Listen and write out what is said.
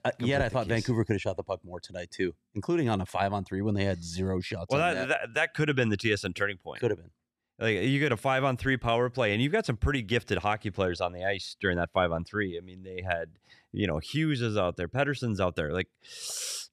yet I thought case. Vancouver could have shot the puck more tonight too, including on a five-on-three when they had zero shots. Well, on that, that, that could have been the TSN turning point. Could have been. Like you get a five-on-three power play, and you've got some pretty gifted hockey players on the ice during that five-on-three. I mean, they had you know Hughes is out there, Pedersen's out there. Like